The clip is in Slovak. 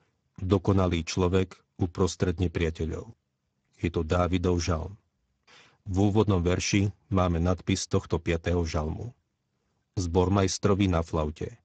Dokonalý človek uprostred nepriateľov. Je to Dávidov žalm. V úvodnom verši máme nadpis tohto piatého žalmu. Zbor majstrovi na flaute.